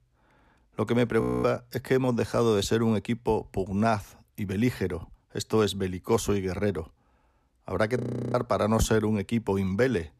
Lo que me preocupa es que hemos dejado de ser un equipo pugnaz y belígero. Esto es belicoso y guerrero. Habrá que trabajar para no ser un equipo imbele,